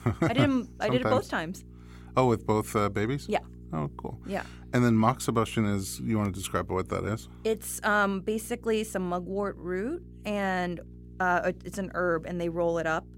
I did I did it both times. Oh, with both uh, babies. Yeah. Oh, cool. Yeah. And then moxibustion is. You want to describe what that is? It's um basically some mugwort root, and uh, it's an herb, and they roll it up,